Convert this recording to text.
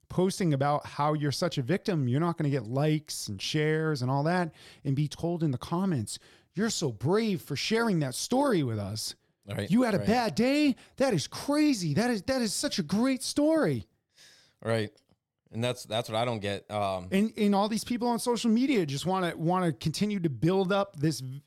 posting about how you're such a victim you're not going to get likes and shares and all that and be told in the comments you're so brave for sharing that story with us all right you had right. a bad day that is crazy that is that is such a great story right and that's that's what i don't get um and, and all these people on social media just want to want to continue to build up this